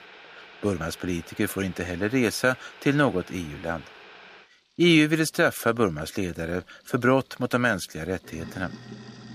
Burmas politiker får inte heller resa till något EU-land. EU ville straffa Burmas ledare för brott mot de mänskliga rättigheterna.